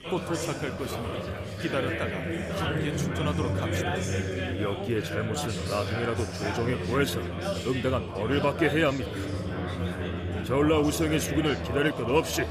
곧 도착할 것이니 기다렸다가 함께 출전하도록 합시다 이 역기의 잘못은 나중에라도 조정에 고해서 응당한 벌을 받게 해야 합니다 전라 우수영의 수군을 기다릴 것 없이